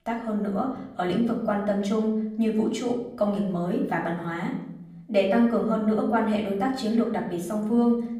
tác hơn nữa ở lĩnh vực quan tâm chung như vũ trụ, công nghiệp mới và văn hóa. Để tăng cường hơn nữa quan hệ đối tác chiến lược đặc biệt song phương,